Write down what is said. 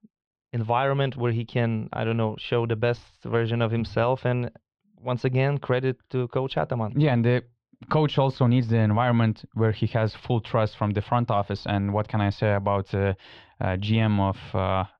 environment where he can I don't know show the best version of himself. And once again, credit to Coach Ataman. Yeah, and the coach also needs the environment where he has full trust from the front office and what can i say about uh uh, GM of